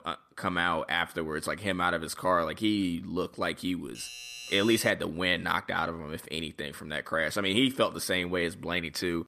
come out afterwards like him out of his car like he looked like he was at least had the wind knocked out of him if anything from that crash i mean he felt the same way as blaney too